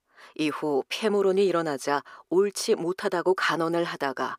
이후 폐모론이 일어나자 올치 못하다고 간언을 하다가